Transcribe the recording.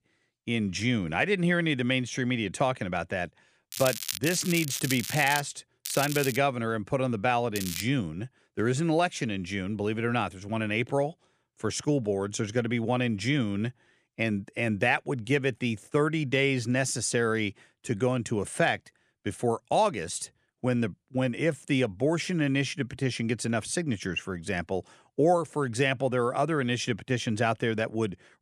in June. I didn't hear any of the mainstream media talking about that. But this needs to be passed, signed by the governor, and put on the ballot in June. There is an election in June, believe it or not. There's one in April for school boards. There's going to be one in June, and, and that would give it the 30 days necessary to go into effect before August, when the when if the abortion initiative petition gets enough signatures, for example, or for example, there are other initiative petitions out there that would